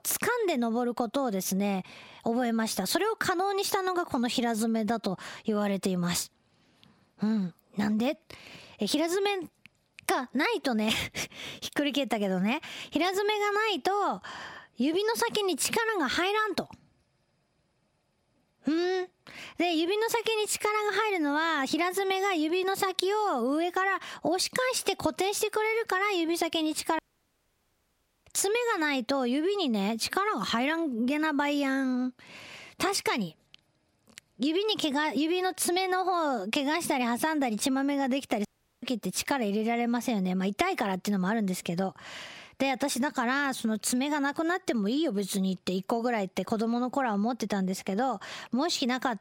掴んで登ることをですね覚えましたそれを可能にしたのがこの平爪だと言われていますうんなんでえ平爪がないとね 、ひっくり返ったけどね。平爪がないと、指の先に力が入らんと。うーん。で、指の先に力が入るのは、平爪が指の先を上から押し返して固定してくれるから指先に力、爪がないと指にね、力が入らんげな場合やん。確かに。指にけが、指の爪の方、怪我したり挟んだり血豆ができたり時って力入れられませんよね。まあ、痛いからっていうのもあるんですけど。で、私だから、その爪がなくなってもいいよ、別にって、一個ぐらいって、子供の頃は思ってたんですけど、もしなか